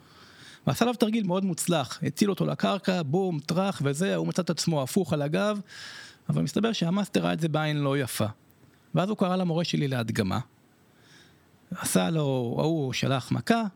הוא עשה עליו תרגיל מאוד מוצלח, הטיל אותו לקרקע, בום, טראח וזה, הוא מצא את עצמו הפוך על הגב, אבל מסתבר שהמאסטר ראה את זה בעין לא יפה. ואז הוא קרא למורה שלי להדגמה. עשה לו, ההוא שלח מכה,